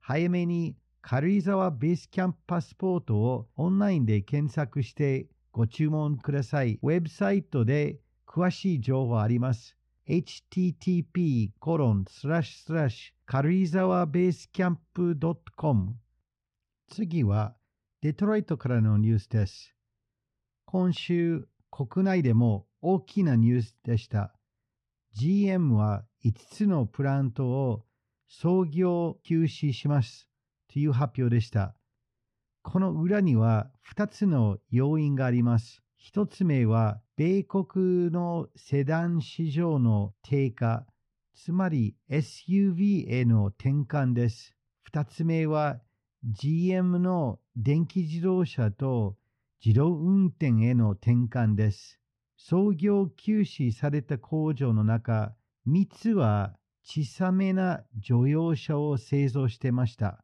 早めにカルイザワベースキャンプパスポートをオンラインで検索してご注文ください。ウェブサイトで詳しい情報あります。http:// 軽井沢 basecamp.com 次はデトロイトからのニュースです。今週国内でも大きなニュースでした。GM は5つのプラントを創業休止します。という発表でした。この裏には2つの要因があります。1つ目は、米国のセダン市場の低下、つまり SUV への転換です。2つ目は、GM の電気自動車と自動運転への転換です。創業休止された工場の中、3つは小さめな乗用車を製造してました。